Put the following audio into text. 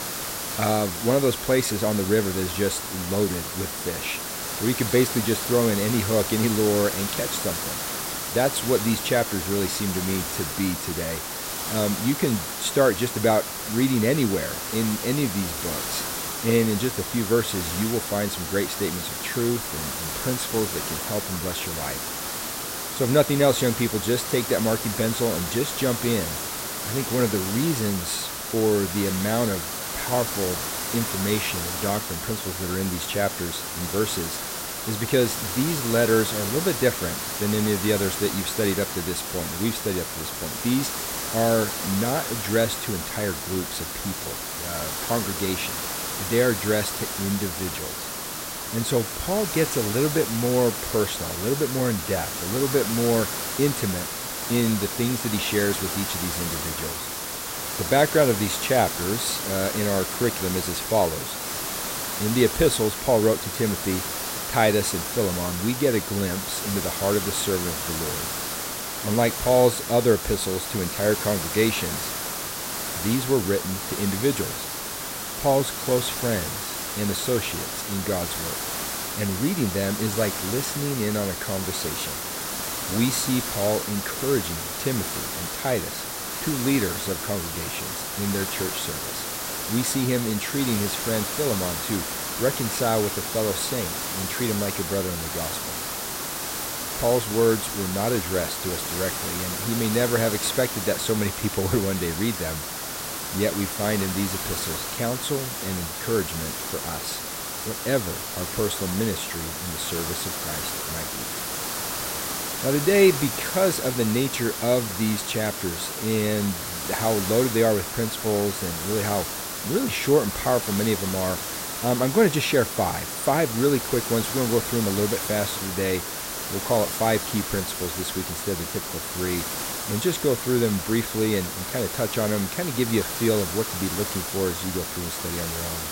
of one of those places on the river that is just loaded with fish, where you could basically just throw in any hook, any lure, and catch something. That's what these chapters really seem to me to be today. Um, you can start just about reading anywhere in any of these books. And in just a few verses, you will find some great statements of truth and, and principles that can help and bless your life so if nothing else, young people, just take that marking pencil and just jump in. i think one of the reasons for the amount of powerful information and doctrine principles that are in these chapters and verses is because these letters are a little bit different than any of the others that you've studied up to this point, that we've studied up to this point. these are not addressed to entire groups of people, uh, congregations, but they are addressed to individuals. And so Paul gets a little bit more personal, a little bit more in depth, a little bit more intimate in the things that he shares with each of these individuals. The background of these chapters uh, in our curriculum is as follows In the epistles Paul wrote to Timothy, Titus, and Philemon, we get a glimpse into the heart of the servant of the Lord. Unlike Paul's other epistles to entire congregations, these were written to individuals. Paul's close friends and associates in God's work, and reading them is like listening in on a conversation. We see Paul encouraging Timothy and Titus, two leaders of congregations, in their church service. We see him entreating his friend Philemon to reconcile with a fellow saint and treat him like a brother in the gospel. Paul's words were not addressed to us directly, and he may never have expected that so many people would one day read them. Yet, we find in these epistles counsel and encouragement for us, whatever our personal ministry in the service of Christ might be. Now, today, because of the nature of these chapters and how loaded they are with principles and really how really short and powerful many of them are, um, I'm going to just share five. Five really quick ones. We're going to go through them a little bit faster today. We'll call it five key principles this week instead of the typical three and just go through them briefly and, and kind of touch on them kind of give you a feel of what to be looking for as you go through and study on your own